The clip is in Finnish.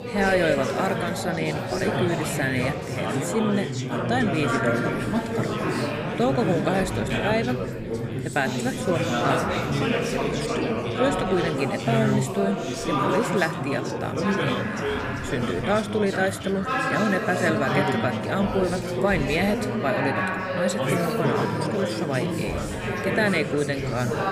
He ajoivat Arkansaniin pari kyydissään niin ja jätti heidät sinne, antaen 5 dollaria matkarahaa. Toukokuun 12. päivä he päättivät suorittaa pankkiryöstön. Ryöstö kuitenkin epäonnistui ja poliisi lähti jahtaamaan jengiä syntyi taas tulitaistelu ja on epäselvää, ketkä kaikki ampuivat, vain miehet vai olivatko naisetkin mukana ammuskelussa vai ei. Ketään ei kuitenkaan